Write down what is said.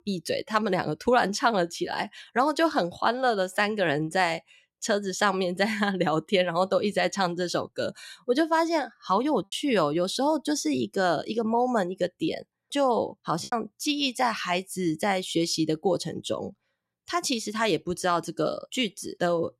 闭嘴，他们两个突然唱了起来，然后就很欢乐的三个人在车子上面在那聊天，然后都一直在唱这首歌，我就发现好有趣哦，有时候就是一个一个 moment 一个点，就好像记忆在孩子在学习的过程中。他其实他也不知道这个句子的